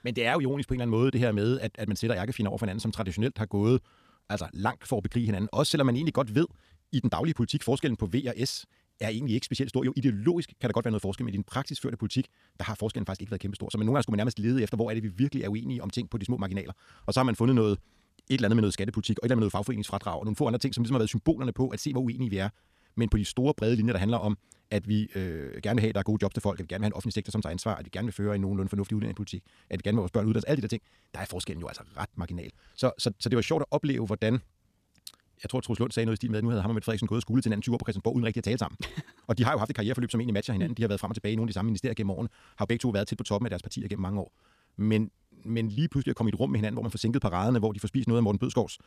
men, det er jo ironisk på en eller anden måde, det her med, at, at man sætter ærkefjender over for hinanden, som traditionelt har gået altså langt for at begribe hinanden. Også selvom man egentlig godt ved i den daglige politik, at forskellen på V og S er egentlig ikke specielt stor. Jo, ideologisk kan der godt være noget forskel, men i den praktisk førte politik, der har forskellen faktisk ikke været kæmpestor. Så man nogle gange skulle man nærmest lede efter, hvor er det, vi virkelig er uenige om ting på de små marginaler. Og så har man fundet noget et eller andet med noget skattepolitik, og et eller andet med noget fagforeningsfradrag, og nogle få andre ting, som ligesom har været symbolerne på at se, hvor uenige vi er. Men på de store brede linjer, der handler om, at vi øh, gerne vil have, at der er gode jobs til folk, at vi gerne vil have en offentlig sektor, som tager ansvar, at vi gerne vil føre en nogenlunde fornuftig udlændingepolitik, at vi gerne vil have vores børn uddannet, alle de der ting. Der er forskellen jo altså ret marginal. Så, så, så det var sjovt at opleve, hvordan... Jeg tror, at Troels Lund sagde noget i stil med, at nu havde ham og Mette Frederiksen gået skole til en anden 20 år på Christiansborg, uden rigtig at tale sammen. Og de har jo haft et karriereforløb, som egentlig matcher hinanden. Mm. De har været frem og tilbage i nogle af de samme ministerier gennem årene. Har jo begge to været tæt på toppen af deres partier gennem mange år. Men, men lige pludselig at komme i et rum med hinanden, hvor man får sænket paraderne, hvor de får spist noget af Morten Bødskovs